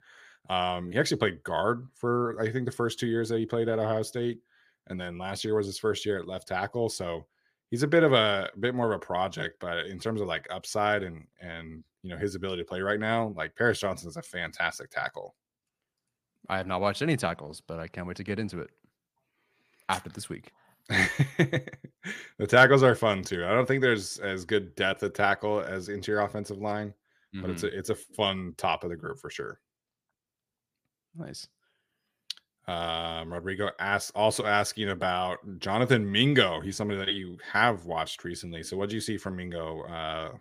Um, he actually played guard for, I think, the first two years that he played at Ohio State. And then last year was his first year at left tackle. So he's a bit of a, a bit more of a project, but in terms of like upside and and you know his ability to play right now, like Paris Johnson is a fantastic tackle. I have not watched any tackles, but I can't wait to get into it. After this week. the tackles are fun too. I don't think there's as good depth of tackle as into offensive line, mm-hmm. but it's a, it's a fun top of the group for sure. Nice. Um, rodrigo asked, also asking about jonathan mingo he's somebody that you have watched recently so what did you see from mingo uh,